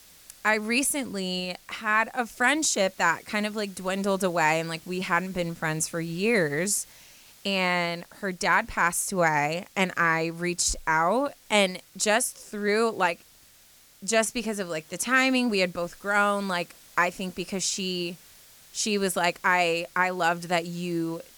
I recently had a friendship that kind of like dwindled away and like we hadn't been friends for years. And her dad passed away and I reached out and just through like just because of like the timing, we had both grown like I think because she she was like I I loved that you